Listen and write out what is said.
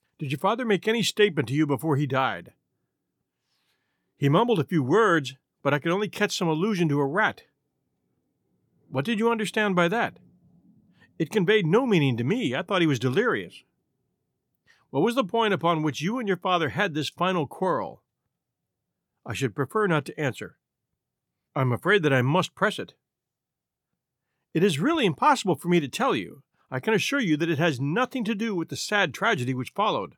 did your father make any statement to you before he died? He mumbled a few words, but I could only catch some allusion to a rat. What did you understand by that? It conveyed no meaning to me. I thought he was delirious. What was the point upon which you and your father had this final quarrel? I should prefer not to answer. I am afraid that I must press it. It is really impossible for me to tell you. I can assure you that it has nothing to do with the sad tragedy which followed.